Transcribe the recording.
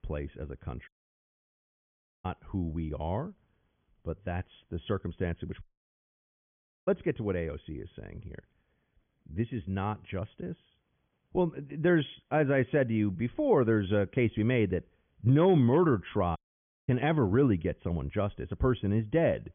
place as a country. not who we are, but that's the circumstance in which let's get to what AOC is saying here. This is not justice. Well, there's as I said to you before, there's a case we made that no murder trial can ever really get someone justice. A person is dead,